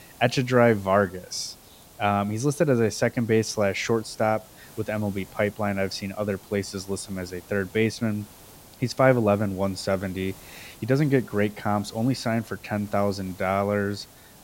dry Vargas. Um, he's listed as a second base slash shortstop with MLB Pipeline. I've seen other places list him as a third baseman. He's 5'11", 170. He doesn't get great comps, only signed for